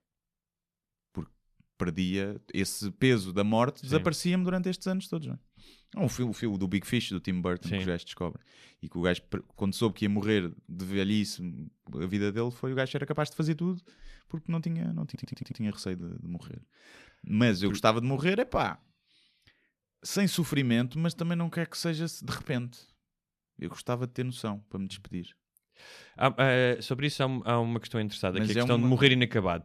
porque perdia esse peso da morte, Sim. desaparecia-me durante estes anos todos. Não é? o um fio, filme do Big Fish do Tim Burton Sim. que os descobrem. E que o gajo, quando soube que ia morrer de velhice a vida dele foi o gajo era capaz de fazer tudo porque não tinha, não tinha receio de, de morrer. Mas eu gostava de morrer, é pá, sem sofrimento, mas também não quer que seja de repente. Eu gostava de ter noção para me despedir. Há, uh, sobre isso há, há uma questão interessada, que é a questão uma... de morrer inacabado,